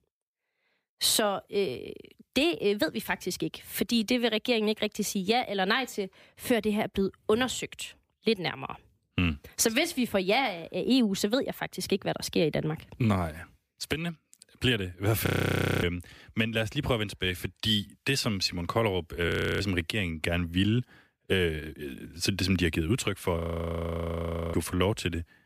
Så øh, det ved vi faktisk ikke, fordi det vil regeringen ikke rigtig sige ja eller nej til, før det her er blevet undersøgt lidt nærmere. Mm. Så hvis vi får ja af EU, så ved jeg faktisk ikke, hvad der sker i Danmark. Nej, spændende. Bliver det i hvert fald. Øh, men lad os lige prøve at vende tilbage. Fordi det, som Simon Kollerup, øh, det som regeringen gerne ville, øh, det som de har givet udtryk for, kunne få lov til det